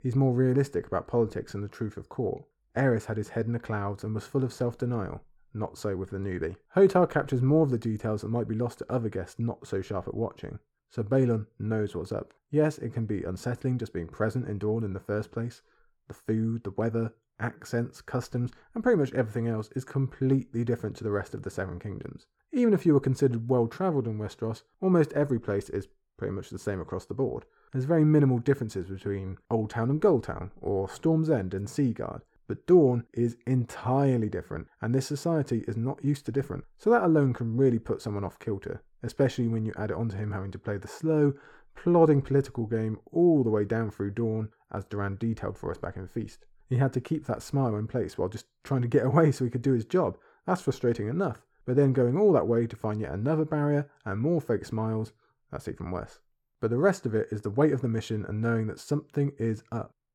he's more realistic about politics and the truth of court. Eris had his head in the clouds and was full of self denial, not so with the newbie. Hotar captures more of the details that might be lost to other guests not so sharp at watching. Sir Balon knows what's up. Yes, it can be unsettling just being present in Dawn in the first place, the food, the weather, Accents, customs, and pretty much everything else is completely different to the rest of the Seven Kingdoms. Even if you were considered well travelled in Westeros, almost every place is pretty much the same across the board. There's very minimal differences between Old Town and Gold Town, or Storm's End and Seagard. but Dawn is entirely different, and this society is not used to different, so that alone can really put someone off kilter, especially when you add it on him having to play the slow, plodding political game all the way down through Dawn, as Duran detailed for us back in Feast. He had to keep that smile in place while just trying to get away so he could do his job. That's frustrating enough. But then going all that way to find yet another barrier and more fake smiles, that's even worse. But the rest of it is the weight of the mission and knowing that something is up.